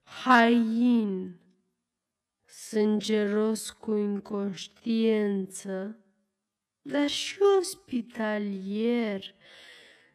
hain, sângeros cu inconștiență, dar și ospitalier,